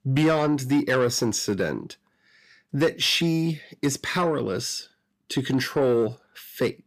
beyond the eris incident that she is powerless to control